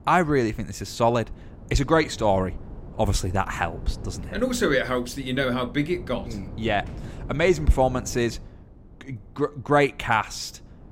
i really think this is solid it's a great story Obviously, that helps, doesn't it? And also, it helps that you know how big it got. Mm. Yeah. Amazing performances, gr- great cast.